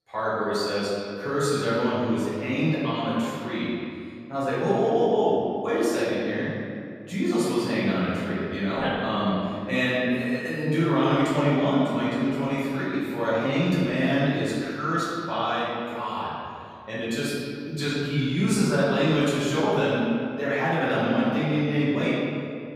part where it says, Curses everyone who is hanged on a tree. And I was like, Whoa, whoa, whoa, whoa, wait a second here. Jesus was hanging on a tree, you know, yeah. um, and in Deuteronomy 21, 22, and 23, for a hanged man is cursed by God, and it just, just He uses that language to show them there had to be that moment. Ding, ding, ding. Wait,